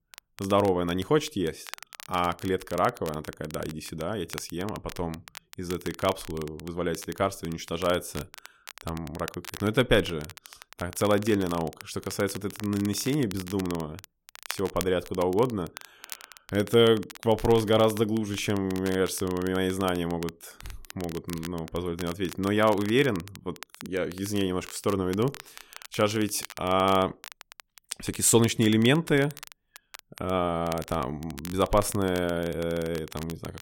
здоровая, она не хочет есть, а клетка раковая, она такая, да, иди сюда, я тебя съем, а потом из этой капсулы вызволяется лекарство и уничтожается... Там мрак выходит. Но это опять же так, целая отдельная наука. Что касается вот этого нанесения бездумного, всего подряд куда угодно это вопрос гораздо глубже, чем, мне кажется, мои знания могут могут ну, позволить мне ответить. Но я уверен, вот я из нее немножко в сторону иду. Сейчас же ведь а, всякие солнечные элементы, а, там, безопасные, а, там не знаю,